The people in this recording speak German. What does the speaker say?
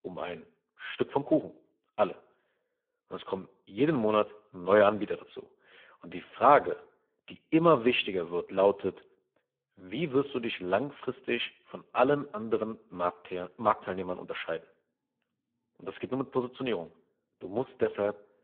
um ein Stück vom Kuchen. Alle. Und es kommen jeden Monat neue Anbieter dazu. Und die Frage, die immer wichtiger wird, lautet, wie wirst du dich langfristig von allen anderen Marktteilnehmern unterscheiden? Und das geht nur mit Positionierung. Du musst deshalb